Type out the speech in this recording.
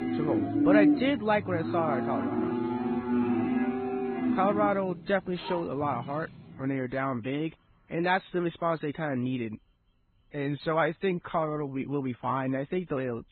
to holes, But I did like what I saw out of Colorado. Colorado definitely showed a lot of heart when they were down big. And that's the response they kind of needed. And so I think Colorado will be, will be fine. I think they'll,